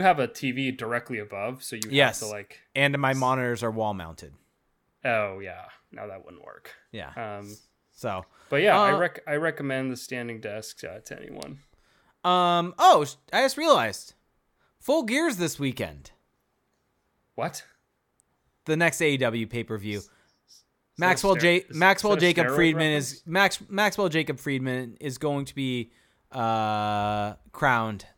have a TV directly above, so you yes, have to like, and my see. monitors are wall mounted. Oh yeah, now that wouldn't work. Yeah. um so, but yeah, uh, I rec- I recommend the standing desks uh, to anyone. Um. Oh, I just realized, Full Gears this weekend. What? The next AEW pay per view. Maxwell J. Maxwell Jacob Friedman is Max Maxwell Jacob Friedman is going to be uh, crowned